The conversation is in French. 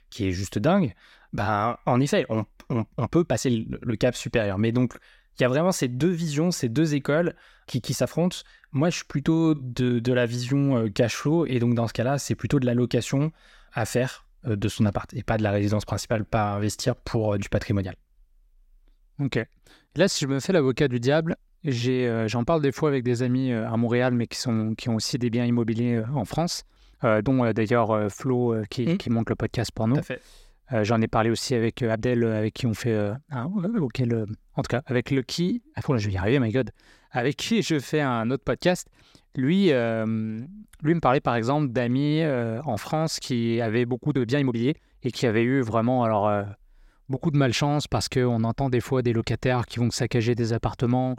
qui est juste dingue. Ben, En effet, on, on, on peut passer le, le cap supérieur. Mais donc, il y a vraiment ces deux visions, ces deux écoles qui, qui s'affrontent. Moi, je suis plutôt de, de la vision cash flow. Et donc, dans ce cas-là, c'est plutôt de la location à faire de son appart et pas de la résidence principale, par investir pour du patrimonial. Ok. Là, si je me fais l'avocat du diable. J'ai, j'en parle des fois avec des amis à Montréal, mais qui, sont, qui ont aussi des biens immobiliers en France, dont d'ailleurs Flo qui, mmh. qui monte le podcast pour nous. Tout à fait. J'en ai parlé aussi avec Abdel, avec qui on fait. Euh, euh, okay, le... En tout cas, avec Lucky. Qui... Ah, je vais y arriver, my God. Avec qui je fais un autre podcast. Lui, euh, lui me parlait par exemple d'amis euh, en France qui avaient beaucoup de biens immobiliers et qui avaient eu vraiment. Alors, euh, beaucoup de malchance parce que on entend des fois des locataires qui vont saccager des appartements,